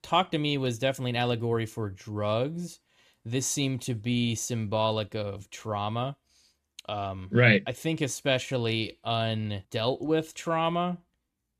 talk to me was definitely an allegory for drugs this seemed to be symbolic of trauma um, right i think especially undealt dealt with trauma